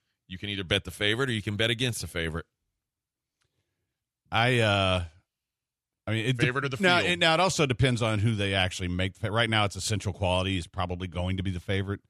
You can either bet the favorite or you can bet against the favorite. I, uh I mean, it favorite de- or the field? Now, and now it also depends on who they actually make. Right now, it's essential quality is probably going to be the favorite,